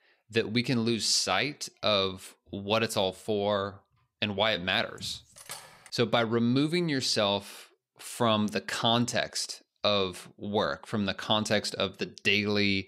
that we can lose sight of what it's all for and why it matters. So, by removing yourself from the context of work, from the context of the daily